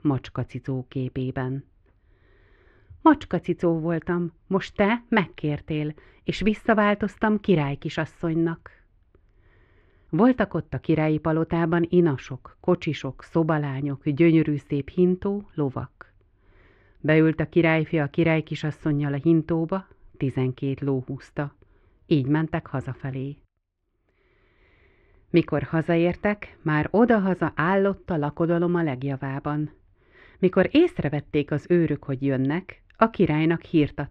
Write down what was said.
macskacicó képében. Macskacicó voltam, most te megkértél, és visszaváltoztam király kisasszonynak. Voltak ott a királyi palotában inasok, kocsisok, szobalányok, gyönyörű szép hintó, lovak. Beült a királyfi a király kisasszonynal a hintóba, tizenkét ló húzta. Így mentek hazafelé. Mikor hazaértek, már odahaza állott a lakodalom a legjavában. Mikor észrevették az őrök, hogy jönnek, a királynak